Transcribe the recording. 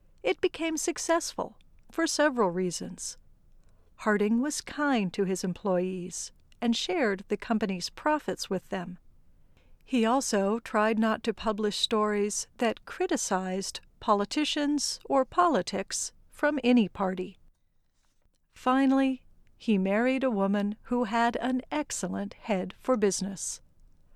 It became successful for several reasons. Harding was kind to his employees and shared the company's profits with them. He also tried not to publish stories that criticized politicians or politics from any party. Finally, he married a woman who had an excellent head for business.